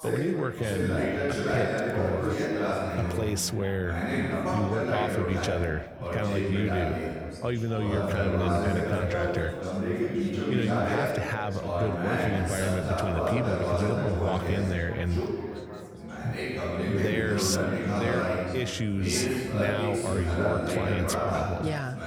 but when you work in a pit or a place where you work off of each other kind of like you do even though you're kind of an independent contractor you know you have to have a good working environment between the people because you don't want to walk in there and their their issues now are your client's problem yeah